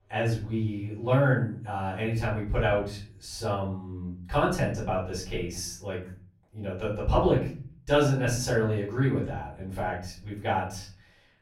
as we learn, uh, anytime we put out some content about this case, like you know, the the public doesn't necessarily agree with that. In fact, we've got